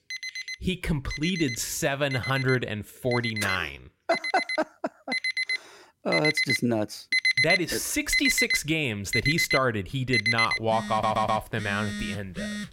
he completed 749 oh, that's just nuts that is 66 games that he started he did not walk off the mound at the end of